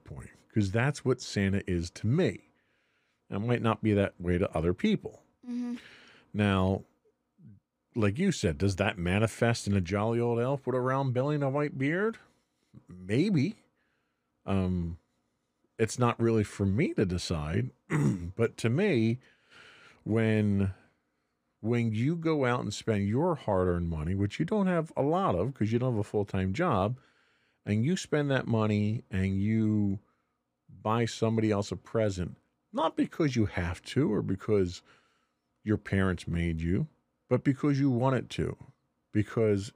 point because that's what santa is to me and might not be that way to other people mm-hmm. now like you said, does that manifest in a jolly old elf with a round belly and a white beard? Maybe. Um, it's not really for me to decide, but to me, when when you go out and spend your hard-earned money, which you don't have a lot of because you don't have a full-time job, and you spend that money and you buy somebody else a present, not because you have to or because your parents made you. But because you want it to, because